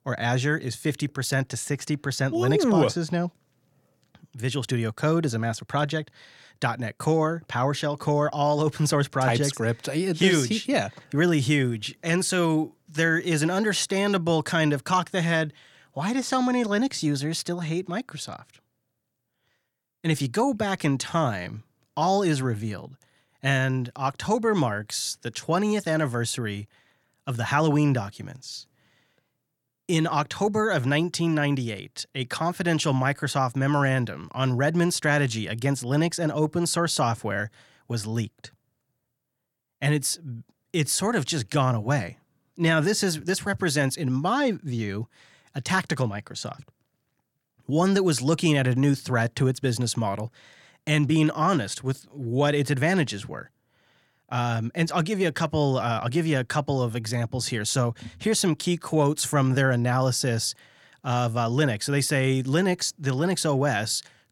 or Azure is fifty percent to sixty percent Linux boxes now. Visual Studio Code is a massive project. .NET Core, PowerShell core, all open source projects. huge, yeah. Really huge. And so there is an understandable kind of cock the head. Why do so many Linux users still hate Microsoft? And if you go back in time, all is revealed. And October marks the twentieth anniversary of the Halloween documents. In October of 1998, a confidential Microsoft memorandum on Redmond's strategy against Linux and open source software was leaked. And it's, it's sort of just gone away. Now, this, is, this represents, in my view, a tactical Microsoft, one that was looking at a new threat to its business model and being honest with what its advantages were. Um, and I'll give, you a couple, uh, I'll give you a couple of examples here so here's some key quotes from their analysis of uh, linux so they say linux the linux os